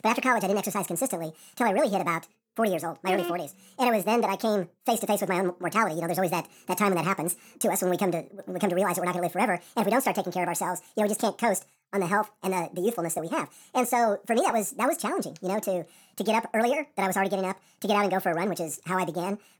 but after college, I didn't exercise consistently till I really hit about forty years old, my mm-hmm. early forties. And it was then that I came face to face with my own mortality. You know, there's always that that time when that happens. To us when we come to when we come to realize that we're not gonna live forever. And if we don't start taking care of ourselves, you know, we just can't coast on the health and the the youthfulness that we have. And so for me that was that was challenging, you know, to to get up earlier than I was already getting up, to get out and go for a run, which is how I began.